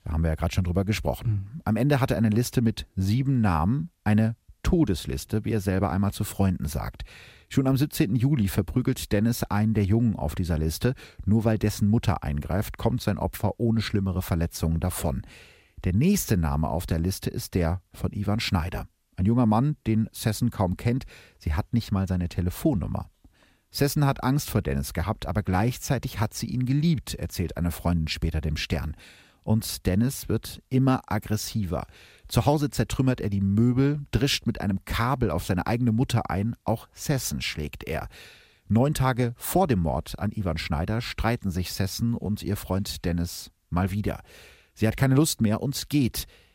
Da haben wir ja gerade schon drüber gesprochen. Am Ende hat er eine Liste mit sieben Namen, eine Todesliste, wie er selber einmal zu Freunden sagt. Schon am 17. Juli verprügelt Dennis einen der Jungen auf dieser Liste, nur weil dessen Mutter eingreift, kommt sein Opfer ohne schlimmere Verletzungen davon. Der nächste Name auf der Liste ist der von Ivan Schneider. Ein junger Mann, den Sessen kaum kennt, sie hat nicht mal seine Telefonnummer. Sessen hat Angst vor Dennis gehabt, aber gleichzeitig hat sie ihn geliebt, erzählt eine Freundin später dem Stern. Und Dennis wird immer aggressiver. Zu Hause zertrümmert er die Möbel, drischt mit einem Kabel auf seine eigene Mutter ein, auch Sesson schlägt er. Neun Tage vor dem Mord an Ivan Schneider streiten sich Sesson und ihr Freund Dennis mal wieder. Sie hat keine Lust mehr und geht.